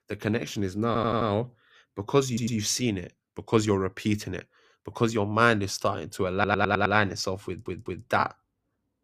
the connection is now because you've seen it because you're repeating it because your mind is starting to align itself with that